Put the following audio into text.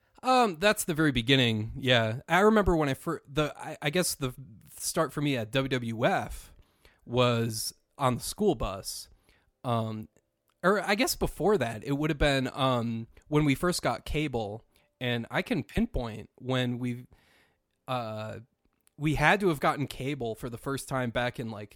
Um, that's the very beginning. Yeah, I remember when I first the I, I guess the start for me at WWF was on the school bus. Um, or I guess before that, it would have been um when we first got cable, and I can pinpoint when we uh. We had to have gotten cable for the first time back in like